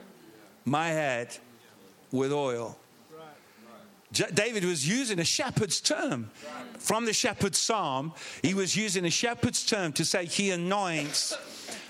my head with oil. David was using a shepherd's term from the shepherd's psalm. He was using a shepherd's term to say, He anoints